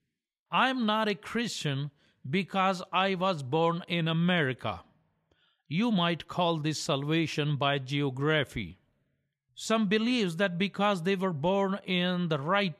i'm not a christian because i was born in america you might call this salvation by geography. Some believe that because they were born in the right